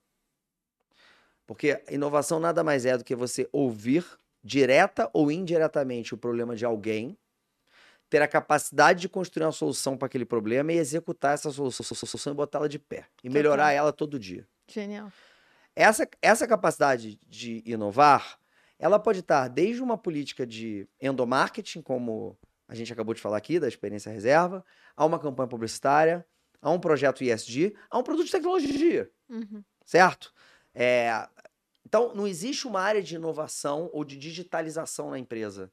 Porque inovação nada mais é do que você ouvir direta ou indiretamente o problema de alguém, ter a capacidade de construir uma solução para aquele problema e executar essa solução e botá-la de pé. E que melhorar bom. ela todo dia. Genial. Essa, essa capacidade de inovar, ela pode estar desde uma política de endomarketing, como a gente acabou de falar aqui, da experiência reserva, a uma campanha publicitária a um projeto ISD, a um produto de tecnologia, uhum. certo? É, então, não existe uma área de inovação ou de digitalização na empresa.